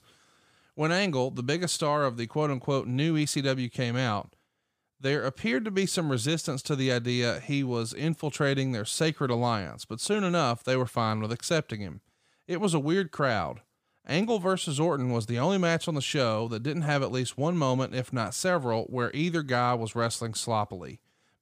When Angle, the biggest star of the quote unquote new ECW, came out, there appeared to be some resistance to the idea he was infiltrating their sacred alliance, but soon enough they were fine with accepting him. It was a weird crowd. Angle versus Orton was the only match on the show that didn't have at least one moment, if not several, where either guy was wrestling sloppily,